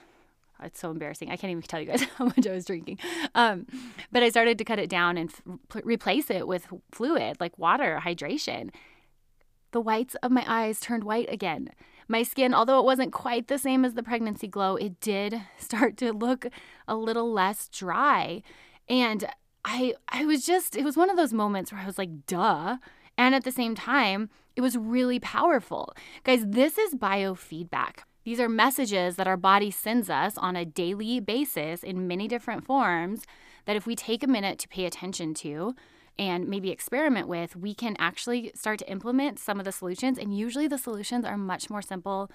it's so embarrassing. I can't even tell you guys how much I was drinking. Um, but I started to cut it down and re- replace it with fluid, like water hydration. The whites of my eyes turned white again. My skin, although it wasn't quite the same as the pregnancy glow, it did start to look a little less dry. and i I was just it was one of those moments where I was like, duh. And at the same time, it was really powerful. Guys, this is biofeedback. These are messages that our body sends us on a daily basis in many different forms that if we take a minute to pay attention to and maybe experiment with, we can actually start to implement some of the solutions. And usually the solutions are much more simple